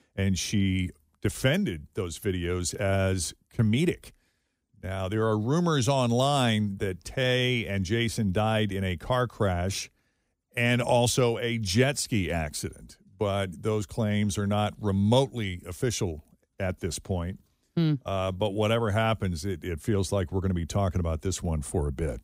And she defended those videos as comedic. Now, there are rumors online that Tay and Jason died in a car crash and also a jet ski accident. But those claims are not remotely official at this point. Hmm. Uh, but whatever happens, it, it feels like we're going to be talking about this one for a bit.